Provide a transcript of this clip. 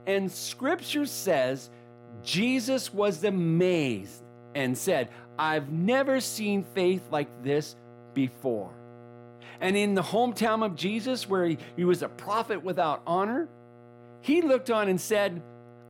And scripture says, Jesus was amazed and said, I've never seen faith like this before. And in the hometown of Jesus, where he, he was a prophet without honor, he looked on and said,